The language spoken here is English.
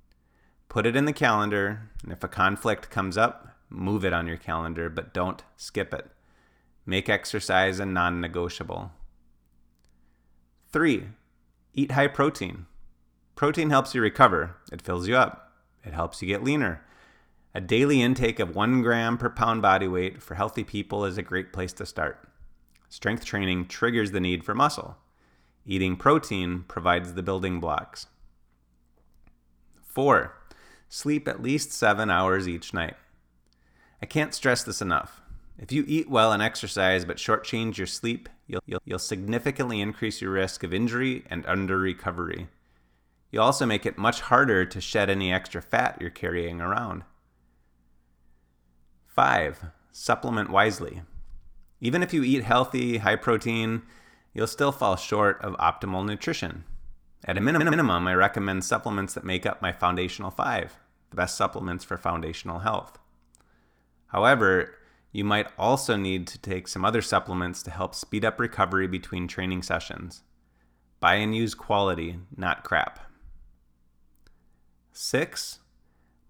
Put it in the calendar, and if a conflict comes up, move it on your calendar, but don't skip it. Make exercise a non negotiable. Three, eat high protein. Protein helps you recover, it fills you up, it helps you get leaner. A daily intake of one gram per pound body weight for healthy people is a great place to start. Strength training triggers the need for muscle. Eating protein provides the building blocks. 4. Sleep at least seven hours each night. I can't stress this enough. If you eat well and exercise but shortchange your sleep, you'll significantly increase your risk of injury and under recovery. You'll also make it much harder to shed any extra fat you're carrying around. 5. Supplement wisely. Even if you eat healthy, high protein, you'll still fall short of optimal nutrition. At a minimum, I recommend supplements that make up my foundational 5, the best supplements for foundational health. However, you might also need to take some other supplements to help speed up recovery between training sessions. Buy and use quality, not crap. 6.